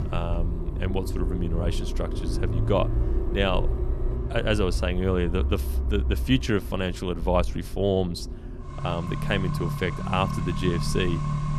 and what sort of remuneration structures have you got? Now, as I was saying earlier, the the the future of financial advice reforms um, that came into effect after the GFC